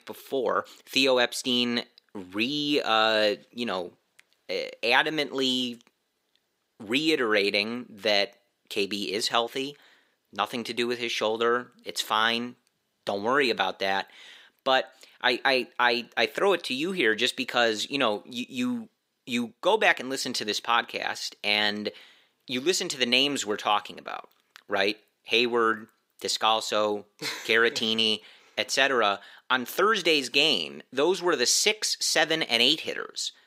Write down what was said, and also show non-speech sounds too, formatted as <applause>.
before. Theo Epstein re, uh, you know, adamantly reiterating that KB is healthy. Nothing to do with his shoulder. It's fine. Don't worry about that. But I I, I I, throw it to you here just because, you know, you, you you go back and listen to this podcast and you listen to the names we're talking about, right? Hayward, Discalso Caratini, <laughs> etc. On Thursday's game, those were the six, seven, and eight hitters